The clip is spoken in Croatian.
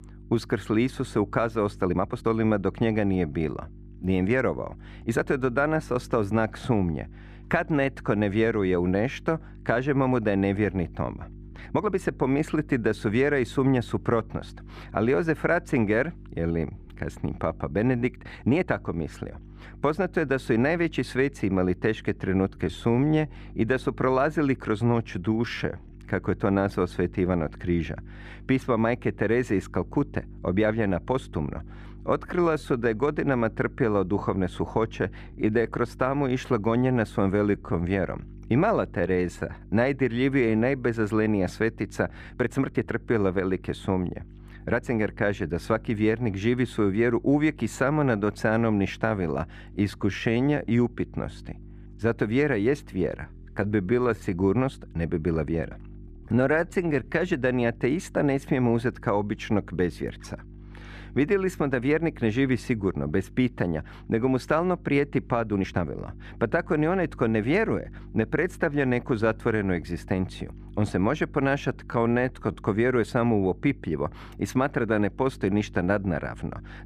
Uskrs Lisu se ukazao ostalim apostolima dok njega nije bilo, nije im vjerovao. I zato je do danas ostao znak sumnje. Kad netko ne vjeruje u nešto, kažemo mu da je nevjerni Toma. Moglo bi se pomisliti da su vjera i sumnja suprotnost, ali Jozef Ratzinger, ili kasniji papa Benedikt, nije tako mislio. Poznato je da su i najveći sveci imali teške trenutke sumnje i da su prolazili kroz noć duše, kako je to nazvao Sveti Ivan od križa. Pisma majke Tereze iz Kalkute, objavljena postumno, otkrila su da je godinama trpjela od duhovne suhoće i da je kroz tamu išla gonjena svojom velikom vjerom, i mala Tereza, najdirljivija i najbezazlenija svetica, pred smrt je trpila velike sumnje. Ratzinger kaže da svaki vjernik živi svoju vjeru uvijek i samo nad oceanom ništavila, iskušenja i upitnosti. Zato vjera jest vjera. Kad bi bila sigurnost, ne bi bila vjera. No Ratzinger kaže da ni ateista ne smijemo uzeti kao običnog bezvjerca. Vidjeli smo da vjernik ne živi sigurno, bez pitanja, nego mu stalno prijeti pad uništavila. Pa tako ni onaj tko ne vjeruje, ne predstavlja neku zatvorenu egzistenciju. On se može ponašati kao netko tko vjeruje samo u opipljivo i smatra da ne postoji ništa nadnaravno,